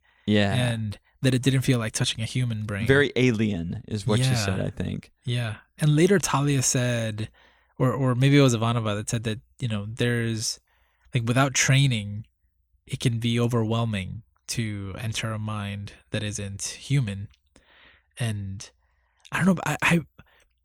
yeah and that it didn't feel like touching a human brain. Very alien is what yeah. she said. I think. Yeah. And later Talia said, or or maybe it was Ivanova that said that you know there's like without training, it can be overwhelming to enter a mind that isn't human. And I don't know. I,